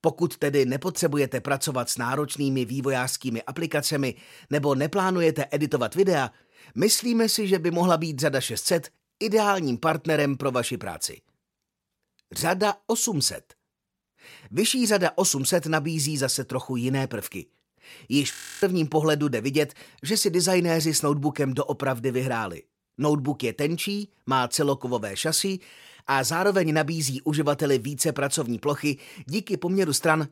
Pokud tedy nepotřebujete pracovat s náročnými vývojářskými aplikacemi nebo neplánujete editovat videa, myslíme si, že by mohla být řada 600 ideálním partnerem pro vaši práci. Řada 800 Vyšší řada 800 nabízí zase trochu jiné prvky. Již prvním pohledu jde vidět, že si designéři s notebookem doopravdy vyhráli. Notebook je tenčí, má celokovové šasy a zároveň nabízí uživateli více pracovní plochy díky poměru stran